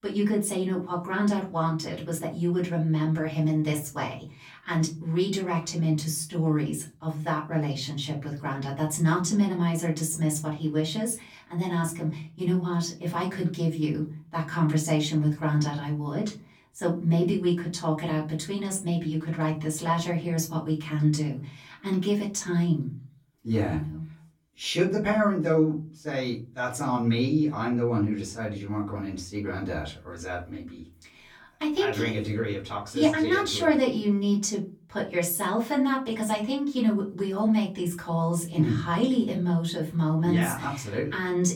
But you could say, you know, what Grandad wanted was that you would remember him in this way and redirect him into stories of that relationship with Grandad. That's not to minimize or dismiss what he wishes. And then ask him, you know what? If I could give you. That conversation with granddad, I would. So maybe we could talk it out between us. Maybe you could write this letter. Here's what we can do, and give it time. Yeah. You know. Should the parent though say that's on me? I'm the one who decided you weren't going in to see granddad, or is that maybe? I think adding if, a degree of toxicity. Yeah, I'm not sure it. that you need to. Put yourself in that because I think you know we all make these calls in mm. highly emotive moments. Yeah, absolutely. And